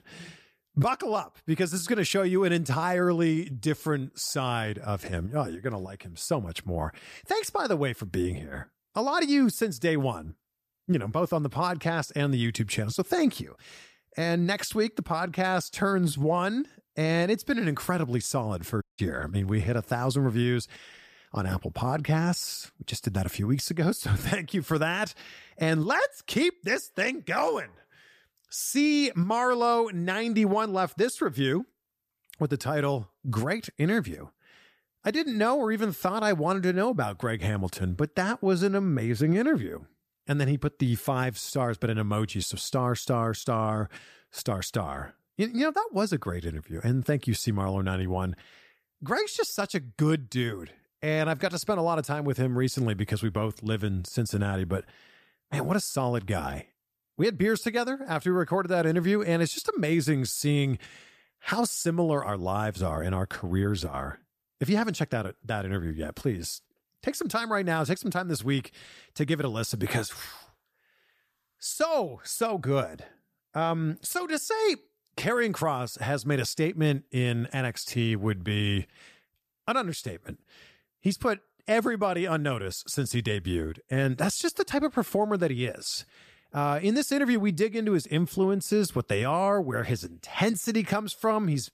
buckle up because this is going to show you an entirely different side of him oh you're going to like him so much more thanks by the way for being here a lot of you since day 1 you know, both on the podcast and the YouTube channel. So thank you. And next week, the podcast turns one and it's been an incredibly solid first year. I mean, we hit a thousand reviews on Apple podcasts. We just did that a few weeks ago. So thank you for that. And let's keep this thing going. C Marlowe 91 left this review with the title, Great Interview. I didn't know or even thought I wanted to know about Greg Hamilton, but that was an amazing interview. And then he put the five stars, but in emoji. So star, star, star, star, star. You know, that was a great interview. And thank you, C Marlowe91. Greg's just such a good dude. And I've got to spend a lot of time with him recently because we both live in Cincinnati. But man, what a solid guy. We had beers together after we recorded that interview, and it's just amazing seeing how similar our lives are and our careers are. If you haven't checked out that, that interview yet, please take some time right now, take some time this week to give it a listen because whew, so so good. Um so to say, Carrying Cross has made a statement in NXT would be an understatement. He's put everybody on notice since he debuted and that's just the type of performer that he is. Uh, in this interview we dig into his influences, what they are, where his intensity comes from. He's